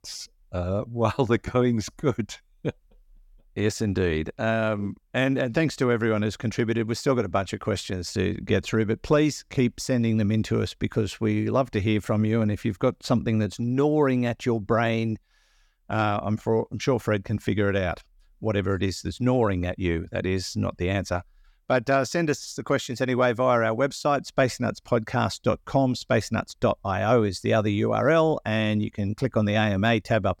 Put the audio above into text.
uh, while the going's good. Yes, indeed. Um, and, and thanks to everyone who's contributed. We've still got a bunch of questions to get through, but please keep sending them in to us because we love to hear from you. And if you've got something that's gnawing at your brain, uh, I'm for, I'm sure Fred can figure it out. Whatever it is that's gnawing at you, that is not the answer. But uh, send us the questions anyway via our website, spacenutspodcast.com. Spacenuts.io is the other URL. And you can click on the AMA tab up